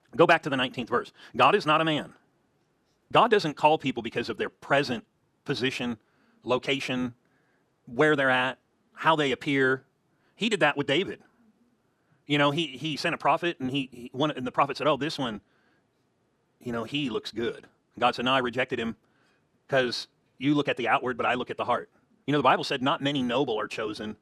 Go back to the 19th verse God is not a man. God doesn't call people because of their present position, location, where they're at, how they appear. He did that with David. You know, he, he sent a prophet, and he one, and the prophet said, "Oh, this one, you know, he looks good." And God said, "No, I rejected him, because you look at the outward, but I look at the heart." You know, the Bible said, "Not many noble are chosen,